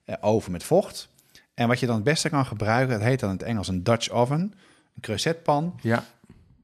oven met vocht. En wat je dan het beste kan gebruiken, dat heet dan in het Engels een Dutch oven. Een creusetpan. Ja.